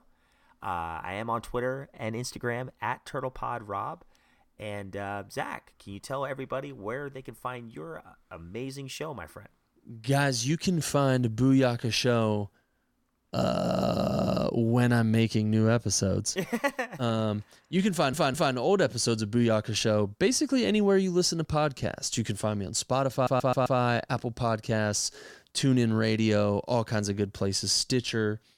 I am on Twitter and Instagram at TurtlePodRob. And uh, Zach, can you tell everybody where they can find your amazing show, my friend? Guys, you can find Booyaka Show uh when i'm making new episodes um you can find old episodes of buyaka show basically anywhere you listen to podcasts you can find me on spotify apple podcasts tune in radio all kinds of good places stitcher